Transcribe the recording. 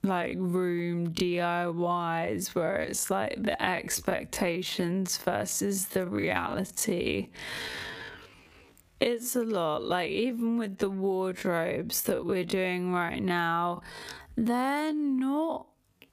Like room DIYs where it's like the expectations versus the reality. It's a lot. Like, even with the wardrobes that we're doing right now, they're not